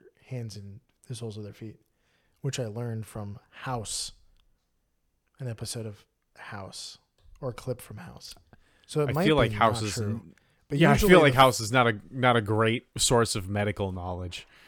hands and the soles of their feet which i learned from house an episode of house or a clip from house so it I might feel be like is, but you yeah, feel like the, house is not a not a great source of medical knowledge